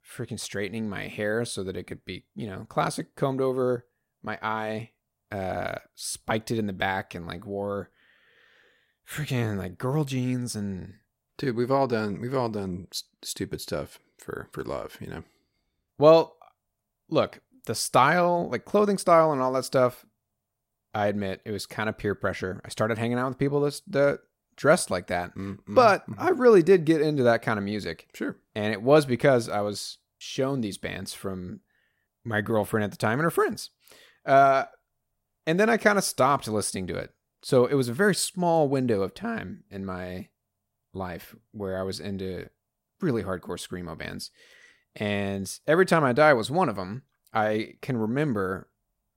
freaking straightening my hair so that it could be you know classic combed over my eye uh, spiked it in the back and like wore freaking like girl jeans. And dude, we've all done, we've all done st- stupid stuff for, for love, you know? Well, look, the style, like clothing style and all that stuff, I admit it was kind of peer pressure. I started hanging out with people that's, that dressed like that, mm-hmm. but I really did get into that kind of music. Sure. And it was because I was shown these bands from my girlfriend at the time and her friends. Uh, and then I kind of stopped listening to it. So it was a very small window of time in my life where I was into really hardcore screamo bands. And every time I die was one of them. I can remember